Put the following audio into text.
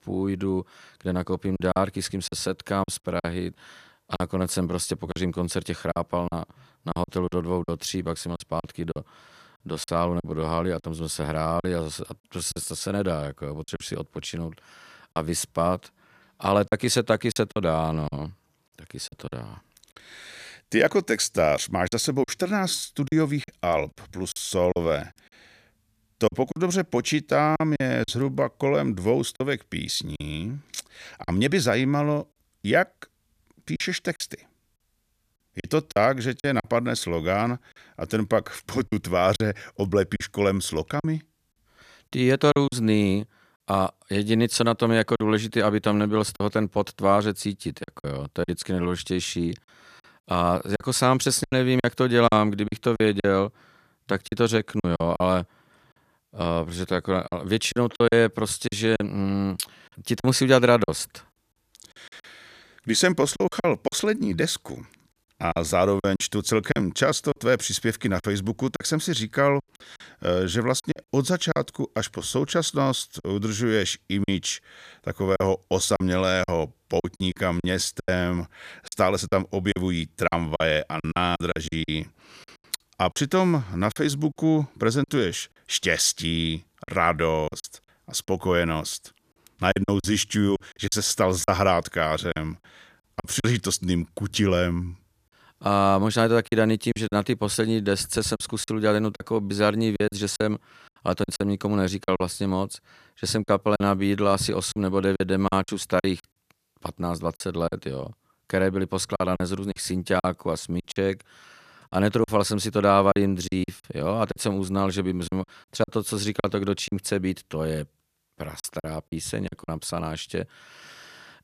půjdu, kde nakopím dárky, s kým se setkám z Prahy. A nakonec jsem prostě po každém koncertě chrápal na, na hotelu do dvou, do tří, pak jsem zpátky do do sálu nebo do haly a tam jsme se hráli a, zase, a to, se, to se nedá, jako, jo, potřebuji si odpočinout a vyspat. Ale taky se, taky se to dá, no. Taky se to dá. Ty jako textář máš za sebou 14 studiových alb plus solové. To pokud dobře počítám, je zhruba kolem dvou stovek písní. A mě by zajímalo, jak píšeš texty. Je to tak, že tě napadne slogan a ten pak v potu tváře oblepíš kolem slokami? Ty je to různý. A jediný, co na tom je jako důležité, aby tam nebyl z toho ten podtváře cítit. Jako jo, to je vždycky nejdůležitější. A jako sám přesně nevím, jak to dělám. Kdybych to věděl, tak ti to řeknu. jo. Ale uh, protože to jako ne, ale většinou to je prostě, že mm, ti to musí udělat radost. Když jsem poslouchal poslední desku a zároveň čtu celkem často tvé příspěvky na Facebooku, tak jsem si říkal... Že vlastně od začátku až po současnost udržuješ imič takového osamělého poutníka městem, stále se tam objevují tramvaje a nádraží, a přitom na Facebooku prezentuješ štěstí, radost a spokojenost. Najednou zjišťuju, že se stal zahrádkářem a příležitostným kutilem. A možná je to taky daný tím, že na té poslední desce jsem zkusil udělat jednu takovou bizarní věc, že jsem, ale to jsem nikomu neříkal vlastně moc, že jsem kapele nabídl asi 8 nebo 9 demáčů starých 15-20 let, jo, které byly poskládány z různých synťáků a smyček. A netroufal jsem si to dávat jen dřív, jo, a teď jsem uznal, že by můžu, třeba to, co jsi říkal, tak kdo čím chce být, to je prastará píseň, jako napsaná ještě